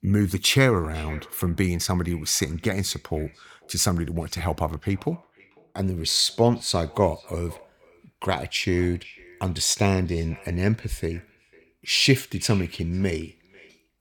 moved the chair around from being somebody who was sitting, getting support to somebody that wanted to help other people and the response i got of gratitude understanding and empathy shifted something in me